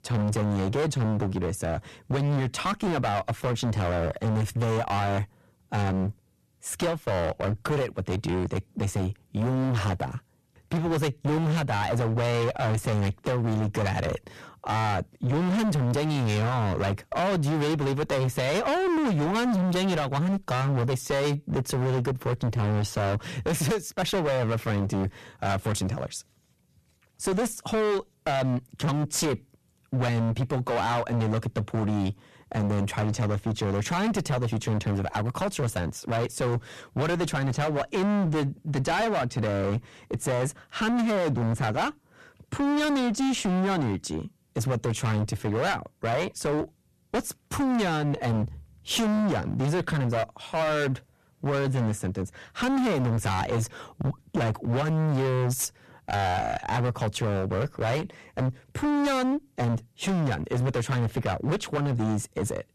점쟁이에게 했어요. when you're talking about a fortune teller and if they are um, skillful or good at what they do, they they say 용하다. People will say 용하다 as a way of saying like they're really good at it. 용한점쟁이에요. Uh, like, oh, do you really believe what they say? Oh, 뭐, 점쟁이라고 하니까. Well, they say it's a really good fortune teller. So it's a special way of referring to uh, fortune tellers. So this whole tip um, when people go out and they look at the 보리, and then try to tell the future. They're trying to tell the future in terms of agricultural sense, right? So, what are they trying to tell? Well, in the, the dialogue today, it says 한 농사가 풍년일지 흉년일지, is what they're trying to figure out, right? So, what's 풍년 and 흉년? These are kind of the hard words in this sentence. 한해 농사 is w- like one year's. Uh, agricultural work, right? And yun and yun is what they're trying to figure out which one of these is it,